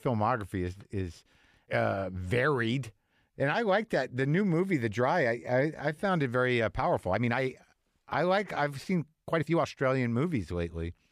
is, is uh, varied and i like that the new movie the dry i, I, I found it very uh, powerful i mean i i like i've seen quite a few australian movies lately